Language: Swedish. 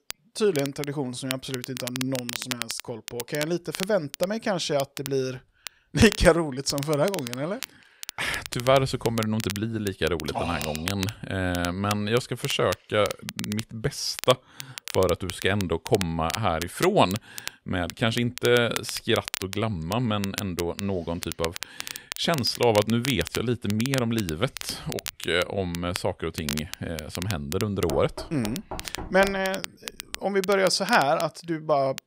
Tydligen en tradition som jag absolut inte har någon som helst koll på. Kan jag lite förvänta mig kanske att det blir lika roligt som förra gången? eller? Tyvärr så kommer det nog inte bli lika roligt oh. den här gången. Men jag ska försöka mitt bästa för att du ska ändå komma härifrån. Med kanske inte skratt och glamma, men ändå någon typ av känsla av att nu vet jag lite mer om livet och om saker och ting som händer under året. Mm. Men... Om vi börjar så här, att du bara